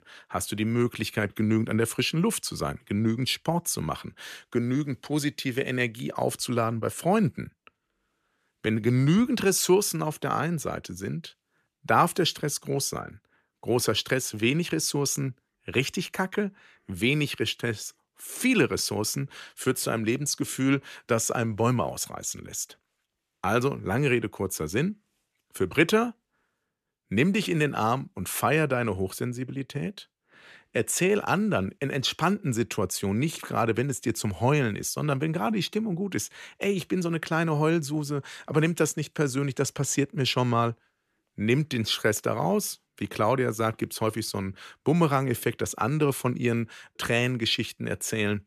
Hast du die Möglichkeit, genügend an der frischen Luft zu sein? Genügend Sport zu machen? Genügend positive Energie? Energie aufzuladen bei Freunden. Wenn genügend Ressourcen auf der einen Seite sind, darf der Stress groß sein. Großer Stress, wenig Ressourcen, richtig kacke. Wenig Stress, viele Ressourcen führt zu einem Lebensgefühl, das einem Bäume ausreißen lässt. Also, lange Rede, kurzer Sinn. Für Britta, nimm dich in den Arm und feier deine Hochsensibilität. Erzähl anderen in entspannten Situationen, nicht gerade wenn es dir zum Heulen ist, sondern wenn gerade die Stimmung gut ist. Ey, ich bin so eine kleine Heulsuse, aber nimm das nicht persönlich, das passiert mir schon mal. Nimm den Stress daraus. Wie Claudia sagt, gibt es häufig so einen Bumerang-Effekt, dass andere von ihren Tränengeschichten erzählen.